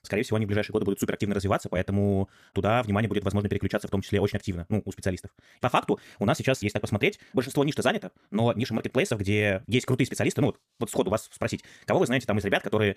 скорее всего, они в ближайшие годы будут супер активно развиваться, поэтому туда внимание будет возможно переключаться в том числе очень активно, ну, у специалистов. По факту у нас сейчас, если так посмотреть, большинство ниш-то занято, но ниши маркетплейсов, где есть крутые специалисты, ну, вот, вот сходу вас спросить, кого вы знаете там из ребят, которые